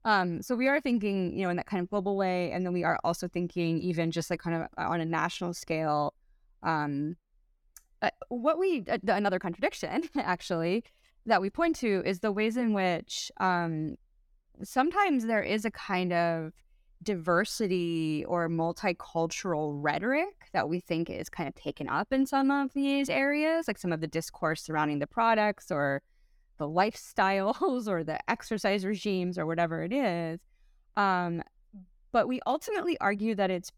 so we are thinking you know in that kind of global way and then we are also thinking even just like kind of on a national scale um uh, what we uh, another contradiction actually that we point to is the ways in which um sometimes there is a kind of Diversity or multicultural rhetoric that we think is kind of taken up in some of these areas, like some of the discourse surrounding the products or the lifestyles or the exercise regimes or whatever it is. Um, but we ultimately argue that it's